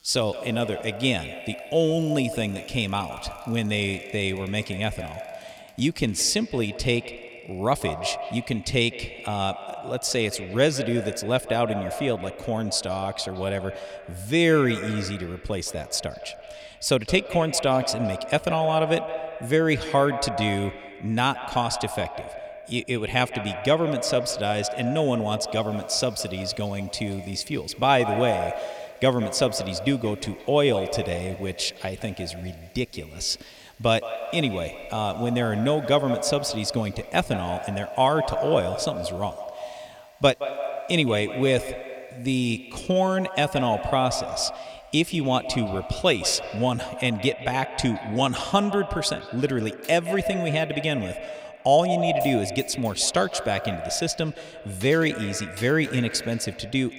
So another again the only thing that came out when they they were making ethanol you can simply take Roughage, you can take, uh, let's say it's residue that's left out in your field, like corn stalks or whatever, very easy to replace that starch. So, to take corn stalks and make ethanol out of it, very hard to do, not cost effective. It would have to be government subsidized, and no one wants government subsidies going to these fuels. By the way, government subsidies do go to oil today, which I think is ridiculous, but Anyway, uh, when there are no government subsidies going to ethanol and there are to oil, something's wrong. But anyway, with the corn ethanol process, if you want to replace one and get back to 100%, literally everything we had to begin with. All you need to do is get some more starch back into the system. Very easy, very inexpensive to do